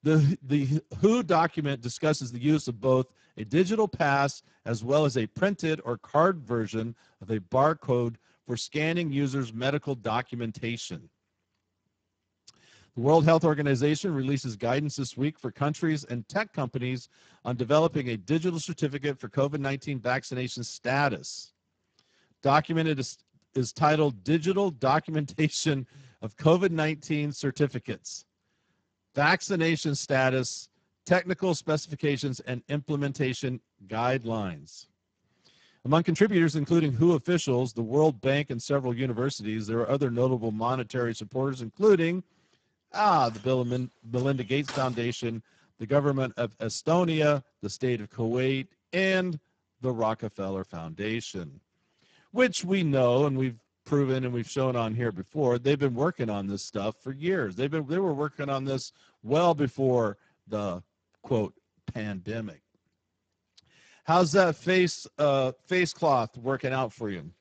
the, the who document discusses the use of both a digital pass as well as a printed or card version of a barcode for scanning users medical documentation the World Health Organization releases guidance this week for countries and tech companies on developing a digital certificate for COVID 19 vaccination status. Documented is, is titled Digital Documentation of COVID 19 Certificates, Vaccination Status, Technical Specifications, and Implementation Guidelines. Among contributors, including WHO officials, the World Bank, and several universities, there are other notable monetary supporters, including ah the bill and melinda gates foundation the government of estonia the state of kuwait and the rockefeller foundation which we know and we've proven and we've shown on here before they've been working on this stuff for years they've been they were working on this well before the quote pandemic how's that face uh, face cloth working out for you